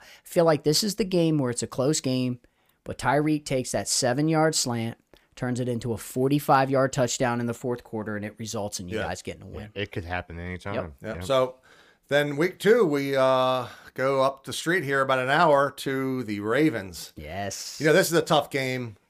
I feel like this is the game where it's a close game, but Tyreek takes that seven yard slant turns it into a 45 yard touchdown in the fourth quarter and it results in you yep. guys getting a win it could happen anytime yep. Yep. so then week two we uh, go up the street here about an hour to the ravens yes you know this is a tough game